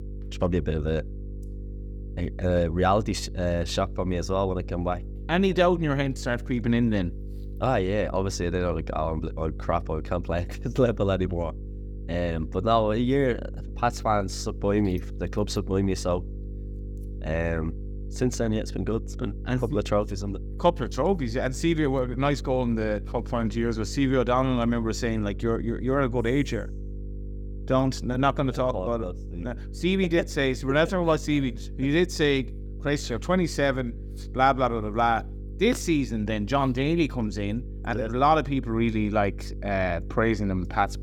It's probably a bit of a, a, a reality sh- uh, shock for me as well when I come back. Any doubt in your head start creeping in then. Oh, yeah. Obviously, they're like, oh crap! I can't play this level anymore. Um, but now a year, past fans support me. The club supporting me. So, um. Since then, yeah, it's been good. It's been and a couple th- of trophies on couple that. of trophies. Yeah, and CV were a nice goal in the top final years with CV O'Donnell. I remember saying, like, you're you're, you're a good age here. Don't not gonna yeah, talk about us, it. CB did say so We're not talking about He did say Chris 27, blah, blah, blah, blah, blah, This season, then John Daly comes in, and uh, a lot of people really like uh, praising him. Pat's